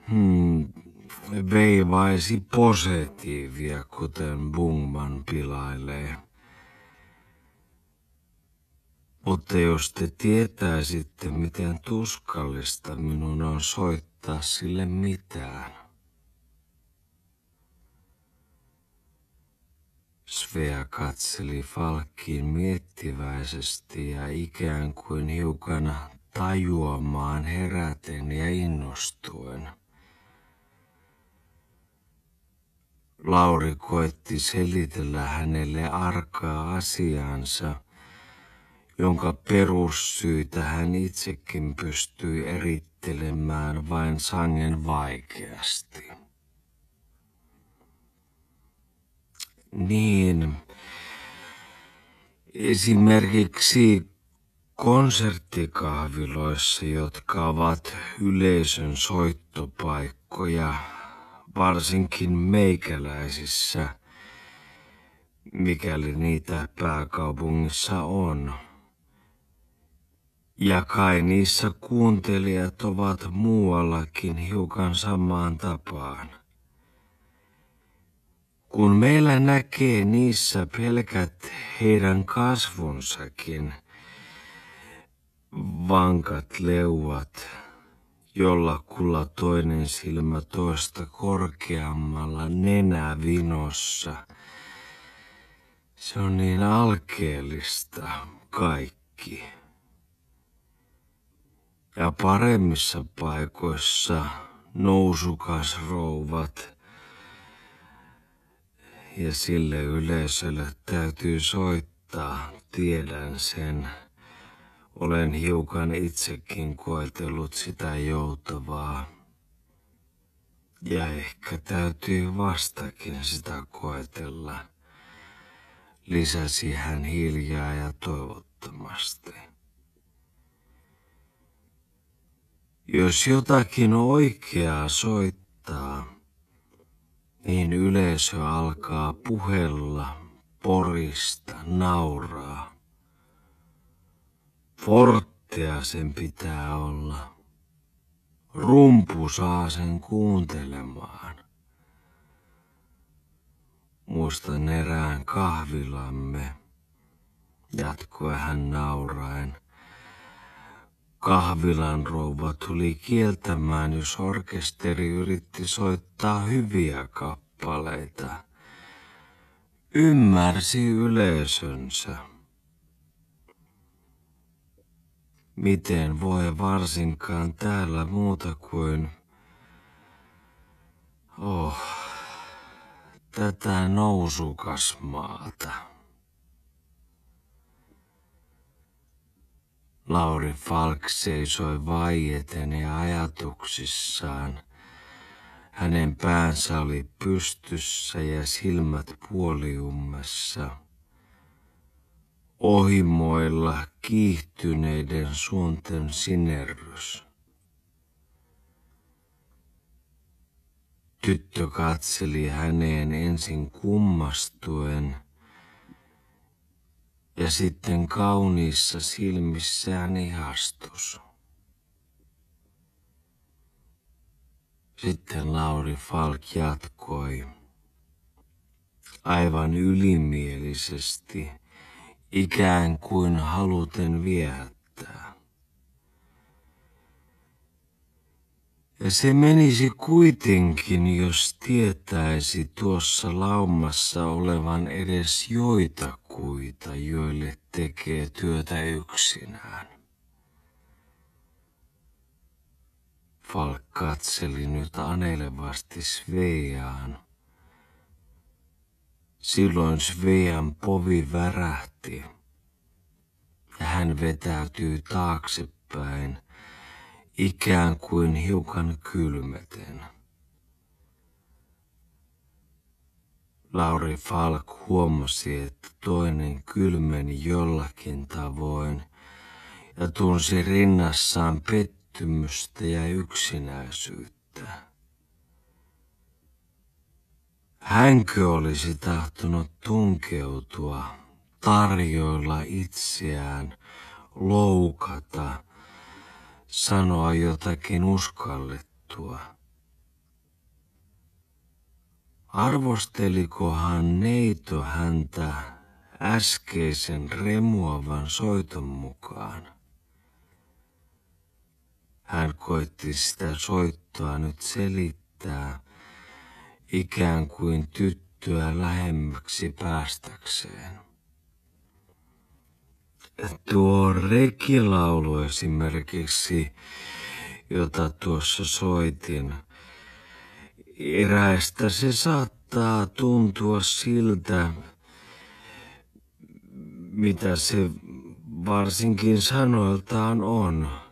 hmm, veivaisi positiivia, kuten Bungman pilailee. Mutta jos te tietäisitte, miten tuskallista minun on soittaa sille mitään. Svea katseli valkkiin miettiväisesti ja ikään kuin hiukan tajuamaan heräten ja innostuen. Lauri koetti selitellä hänelle arkaa asiansa, jonka perussyitä hän itsekin pystyi erittelemään vain sangen vaikeasti. Niin, esimerkiksi konserttikahviloissa, jotka ovat yleisön soittopaikkoja, varsinkin meikäläisissä, mikäli niitä pääkaupungissa on. Ja kai niissä kuuntelijat ovat muuallakin hiukan samaan tapaan. Kun meillä näkee niissä pelkät heidän kasvonsakin, vankat leuat, kulla toinen silmä toista korkeammalla nenä vinossa. Se on niin alkeellista kaikki. Ja paremmissa paikoissa nousukas rouvat. Ja sille yleisölle täytyy soittaa, tiedän sen. Olen hiukan itsekin koetellut sitä joutuvaa, Ja ehkä täytyy vastakin sitä koetella, lisäsi hän hiljaa ja toivottomasti. Jos jotakin oikeaa soittaa, niin yleisö alkaa puhella, porista, nauraa. Forttea sen pitää olla, Rumpu saa sen kuuntelemaan. Muistan erään kahvilamme, jatkoi hän nauraen. Kahvilan rouva tuli kieltämään, jos orkesteri yritti soittaa hyviä kappaleita. Ymmärsi yleisönsä. Miten voi varsinkaan täällä muuta kuin... Oh, tätä nousukasmaata. Lauri Falk seisoi vaieteni ajatuksissaan. Hänen päänsä oli pystyssä ja silmät puoliummessa. Ohimoilla kiihtyneiden suunten sinerrys. Tyttö katseli häneen ensin kummastuen ja sitten kauniissa silmissään ihastus. Sitten Lauri Falk jatkoi aivan ylimielisesti, ikään kuin haluten viettää. Ja se menisi kuitenkin, jos tietäisi tuossa laumassa olevan edes joitakuita, joille tekee työtä yksinään. Falk katseli nyt anelevasti Svejaan. Silloin Svejan povi värähti ja hän vetäytyi taaksepäin, ikään kuin hiukan kylmeten. Lauri Falk huomasi, että toinen kylmeni jollakin tavoin ja tunsi rinnassaan pettymystä ja yksinäisyyttä. Hänkö olisi tahtonut tunkeutua, tarjoilla itseään, loukata, sanoa jotakin uskallettua? Arvostelikohan neito häntä äskeisen remuavan soiton mukaan? Hän koitti sitä soittoa nyt selittää, ikään kuin tyttöä lähemmäksi päästäkseen. Tuo rekilaulu esimerkiksi, jota tuossa soitin, Eräistä se saattaa tuntua siltä, mitä se varsinkin sanoiltaan on,